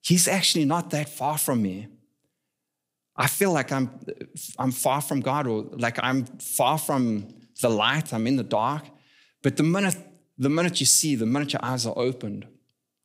He's actually not that far from me. I feel like I'm, I'm far from God or like I'm far from the light, I'm in the dark. But the minute, the minute you see, the minute your eyes are opened,